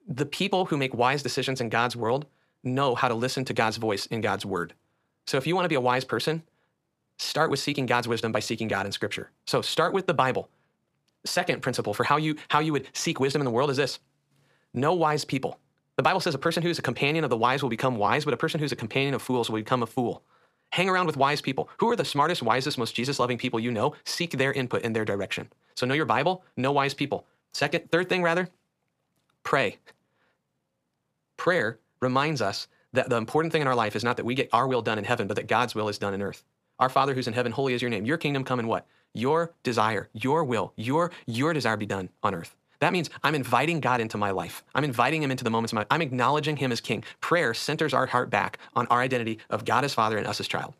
The people who make wise decisions in God's world know how to listen to God's voice in God's word. So, if you want to be a wise person, start with seeking God's wisdom by seeking God in Scripture. So, start with the Bible. Second principle for how you how you would seek wisdom in the world is this: know wise people. The Bible says a person who is a companion of the wise will become wise, but a person who is a companion of fools will become a fool. Hang around with wise people. Who are the smartest, wisest, most Jesus-loving people you know? Seek their input and their direction. So know your Bible, know wise people. Second, third thing rather, pray. Prayer reminds us that the important thing in our life is not that we get our will done in heaven, but that God's will is done in earth. Our Father who's in heaven, holy is your name. Your kingdom come in what? Your desire, your will, your, your desire be done on earth. That means I'm inviting God into my life. I'm inviting him into the moments of my life. I'm acknowledging him as king. Prayer centers our heart back on our identity of God as father and us as child.